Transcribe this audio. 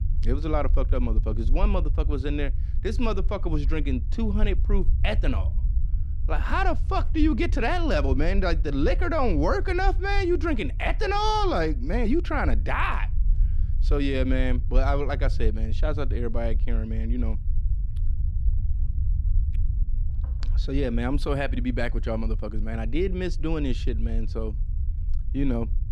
It was a lot of fucked up motherfuckers. One motherfucker was in there. This motherfucker was drinking 200 proof ethanol. Like, how the fuck do you get to that level, man? Like, the liquor don't work enough, man? You drinking ethanol? Like, man, you trying to die. So, yeah, man. But I, like I said, man, Shouts out to everybody at Karen, man. You know. So, yeah, man, I'm so happy to be back with y'all motherfuckers, man. I did miss doing this shit, man. So, you know.